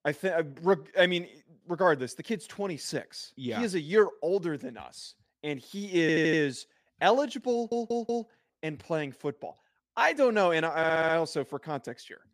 I think. I mean regardless the kid's 26 yeah. he is a year older than us and he is eligible and playing football I don't know and I also for context here